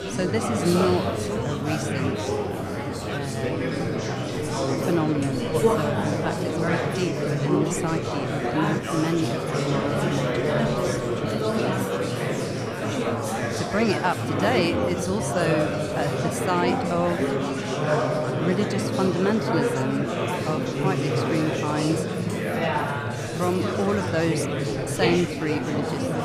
So this is not a recent. Um, Phenomenon whatsoever. In fact, it's very deep within the psyche of mo- many of the world's major religious traditions. To bring it up to date, it's also uh, the site of religious fundamentalism of quite extreme kinds from all of those same three religious